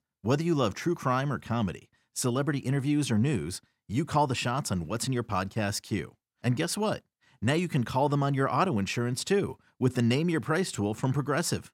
Whether you love true crime or comedy, celebrity interviews or news, you call the shots on what's in your podcast queue. And guess what? Now you can call them on your auto insurance too with the Name Your Price tool from Progressive.